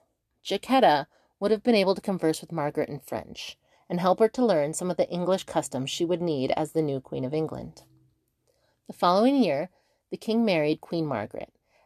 Jaquetta would have been able to converse with Margaret in French and help her to learn some of the English customs she would need as the new Queen of England. The following year, the king married Queen Margaret,